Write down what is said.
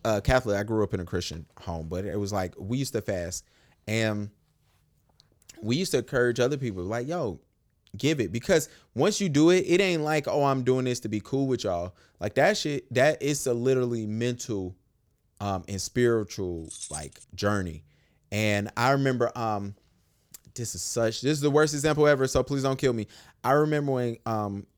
uh, Catholic. I grew up in a Christian home, but it was like we used to fast and. We used to encourage other people like yo give it because once you do it it ain't like oh i'm doing this to be cool with y'all like that shit, that is a literally mental um and spiritual like journey and i remember um this is such this is the worst example ever so please don't kill me i remember when um